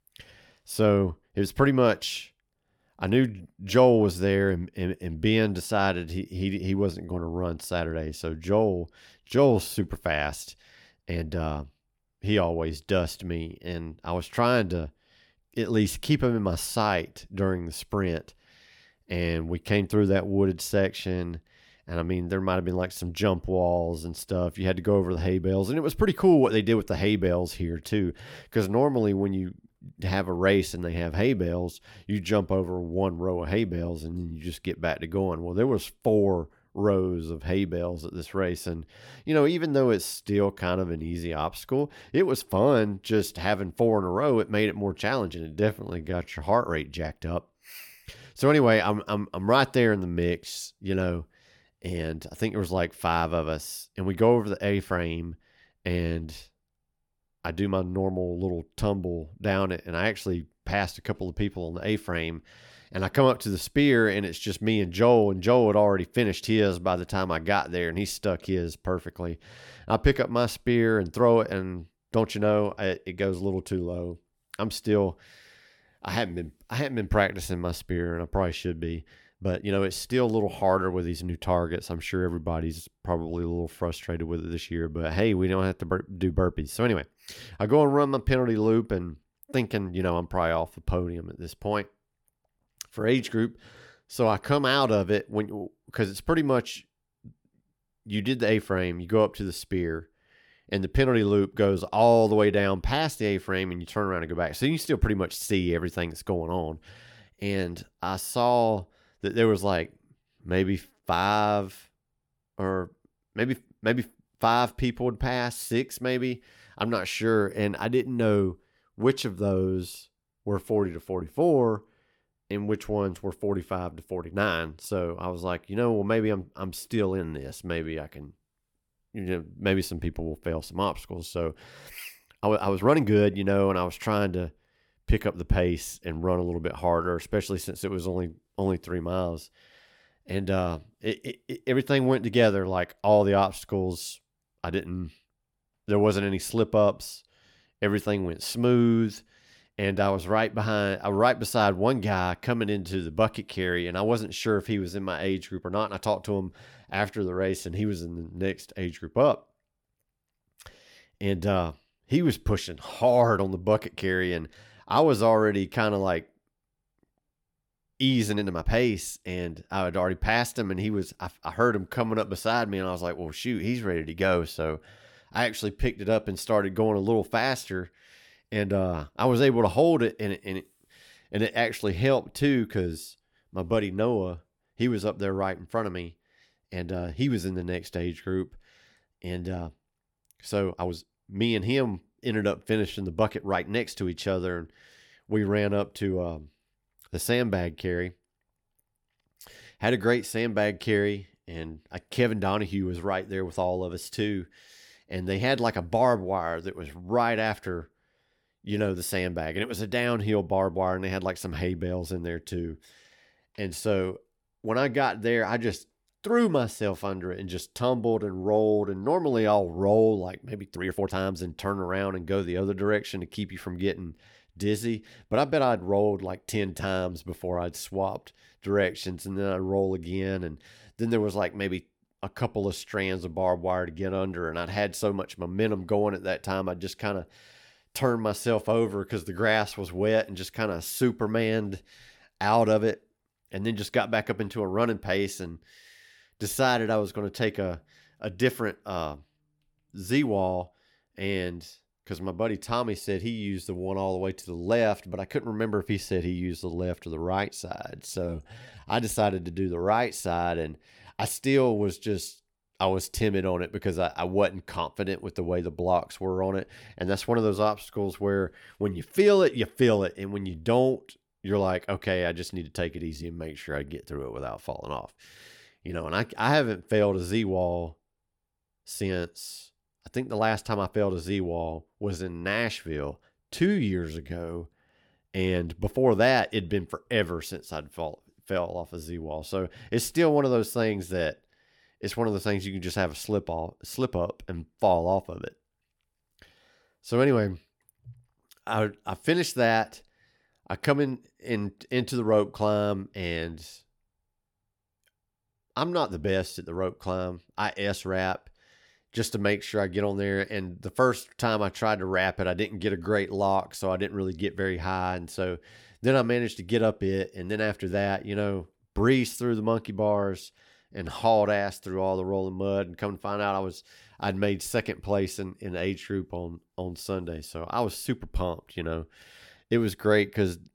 So it was pretty much. I knew Joel was there, and, and, and Ben decided he, he he wasn't going to run Saturday. So Joel Joel's super fast, and uh, he always dusted me. And I was trying to at least keep him in my sight during the sprint and we came through that wooded section and i mean there might have been like some jump walls and stuff you had to go over the hay bales and it was pretty cool what they did with the hay bales here too because normally when you have a race and they have hay bales you jump over one row of hay bales and then you just get back to going well there was four rows of hay bales at this race and you know even though it's still kind of an easy obstacle it was fun just having four in a row it made it more challenging it definitely got your heart rate jacked up so anyway, I'm I'm I'm right there in the mix, you know, and I think it was like five of us, and we go over the A-frame, and I do my normal little tumble down it, and I actually passed a couple of people on the A-frame, and I come up to the spear, and it's just me and Joel, and Joel had already finished his by the time I got there, and he stuck his perfectly. I pick up my spear and throw it, and don't you know, it, it goes a little too low. I'm still. I haven't been I haven't been practicing my spear, and I probably should be. But you know, it's still a little harder with these new targets. I'm sure everybody's probably a little frustrated with it this year. But hey, we don't have to bur- do burpees. So anyway, I go and run my penalty loop, and thinking you know I'm probably off the podium at this point for age group. So I come out of it when because it's pretty much you did the A-frame, you go up to the spear. And the penalty loop goes all the way down past the A-frame, and you turn around and go back. So you still pretty much see everything that's going on. And I saw that there was like maybe five or maybe maybe five people would pass, six maybe. I'm not sure. And I didn't know which of those were 40 to 44, and which ones were 45 to 49. So I was like, you know, well maybe I'm I'm still in this. Maybe I can. You know, maybe some people will fail some obstacles. So, I, w- I was running good, you know, and I was trying to pick up the pace and run a little bit harder, especially since it was only only three miles. And uh, it, it, it everything went together like all the obstacles. I didn't. There wasn't any slip ups. Everything went smooth and i was right behind right beside one guy coming into the bucket carry and i wasn't sure if he was in my age group or not and i talked to him after the race and he was in the next age group up and uh, he was pushing hard on the bucket carry and i was already kind of like easing into my pace and i had already passed him and he was I, I heard him coming up beside me and i was like well shoot he's ready to go so i actually picked it up and started going a little faster and uh, I was able to hold it, and it, and it, and it actually helped too, because my buddy Noah, he was up there right in front of me, and uh, he was in the next stage group, and uh, so I was me and him ended up finishing the bucket right next to each other, and we ran up to um, the sandbag carry, had a great sandbag carry, and uh, Kevin Donahue was right there with all of us too, and they had like a barbed wire that was right after. You know, the sandbag, and it was a downhill barbed wire, and they had like some hay bales in there too. And so, when I got there, I just threw myself under it and just tumbled and rolled. And normally, I'll roll like maybe three or four times and turn around and go the other direction to keep you from getting dizzy. But I bet I'd rolled like 10 times before I'd swapped directions, and then I'd roll again. And then there was like maybe a couple of strands of barbed wire to get under, and I'd had so much momentum going at that time, I just kind of Turned myself over because the grass was wet and just kind of Supermaned out of it, and then just got back up into a running pace and decided I was going to take a a different uh, Z wall, and because my buddy Tommy said he used the one all the way to the left, but I couldn't remember if he said he used the left or the right side. So I decided to do the right side, and I still was just. I was timid on it because I, I wasn't confident with the way the blocks were on it. And that's one of those obstacles where when you feel it, you feel it. And when you don't, you're like, okay, I just need to take it easy and make sure I get through it without falling off. You know, and I I haven't failed a Z Wall since I think the last time I failed a Z Wall was in Nashville two years ago. And before that it'd been forever since I'd fall fell off a Z Wall. So it's still one of those things that it's one of the things you can just have a slip off slip up and fall off of it. So anyway, I I finished that. I come in, in into the rope climb and I'm not the best at the rope climb. I S wrap just to make sure I get on there. And the first time I tried to wrap it, I didn't get a great lock, so I didn't really get very high. And so then I managed to get up it and then after that, you know, breeze through the monkey bars. And hauled ass through all the rolling mud and come and find out I was I'd made second place in in a troop on on Sunday, so I was super pumped. You know, it was great because